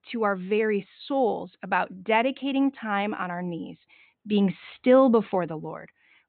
to our very souls about dedicating time on our knees, being still before the Lord.